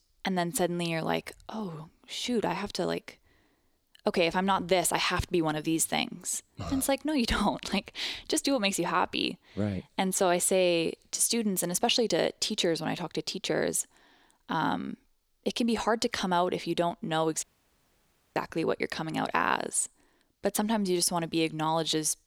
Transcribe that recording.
and then suddenly you're like, "Oh, shoot, I have to like okay if i'm not this i have to be one of these things uh-huh. and it's like no you don't like just do what makes you happy right and so i say to students and especially to teachers when i talk to teachers um, it can be hard to come out if you don't know exactly what you're coming out as but sometimes you just want to be acknowledged as